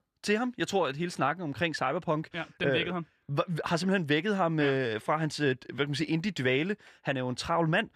til ham, jeg tror, at hele snakken omkring Cyberpunk... Ja, den vækkede uh, ham har simpelthen vækket ham ja. øh, fra hans indidvale. Han er jo en travl mand,